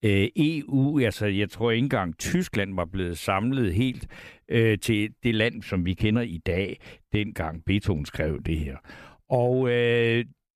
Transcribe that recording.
EU. Altså, jeg tror ikke engang, Tyskland var blevet samlet helt øh, til det land, som vi kender i dag, dengang Beethoven skrev det her. Og øh,